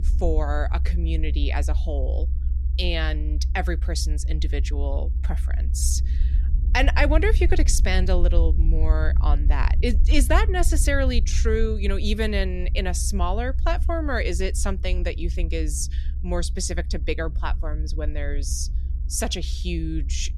for a community as a whole and every person's individual preference. And I wonder if you could expand a little more on that. Is, is that necessarily true? You know, even in in a smaller platform, or is it something that you think is more specific to bigger platforms when there's such a huge